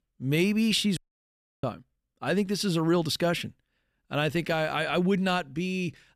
Maybe she's time. I think this is a real discussion. And I think I, I, I would not be